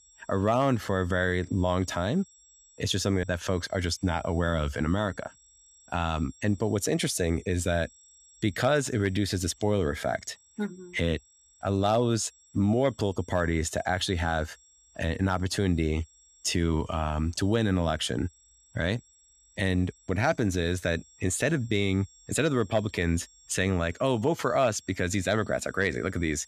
around for a very long time. It's just something that folks are just not aware of in America. Um, and but what's interesting is that because it reduces the spoiler effect, mm-hmm. it allows more political parties to actually have an opportunity to um to win an election right and what happens is that instead of being instead of the republicans saying like oh vote for us because these democrats are crazy look at these